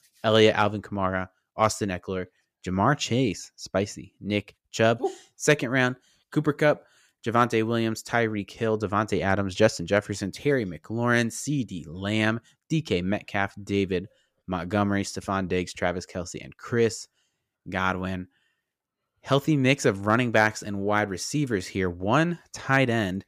Elliot, Alvin Kamara. Austin Eckler, Jamar Chase, Spicy, Nick Chubb, Ooh. second round, Cooper Cup, Javante Williams, Tyreek Hill, Devontae Adams, Justin Jefferson, Terry McLaurin, CD Lamb, DK Metcalf, David Montgomery, Stefan Diggs, Travis Kelsey, and Chris Godwin. Healthy mix of running backs and wide receivers here. One tight end.